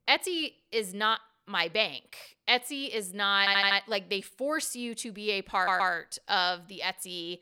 etsy is not my bank etsy is not like they force you to be a part of the etsy